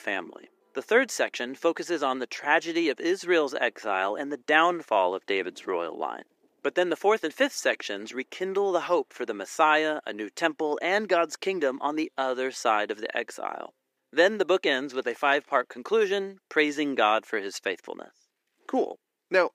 family. The third section focuses on the tragedy of Israel's exile and the downfall of David's royal line. But then the fourth and fifth sections rekindle the hope for the Messiah, a new temple, and God's kingdom on the other side of the exile. Then the book ends with a five part conclusion praising God for his faithfulness. Cool. Now,